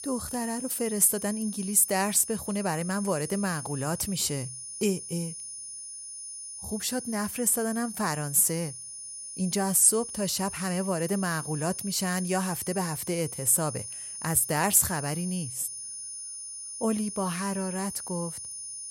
دختره رو فرستادن انگلیس درس به خونه برای من وارد معقولات میشه اه اه خوب شد نفرستادنم فرانسه اینجا از صبح تا شب همه وارد معقولات میشن یا هفته به هفته اعتصابه از درس خبری نیست اولی با حرارت گفت